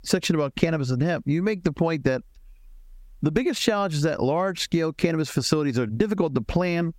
section about cannabis and hemp, you make the point that the biggest challenge is that large scale cannabis facilities are difficult to plan,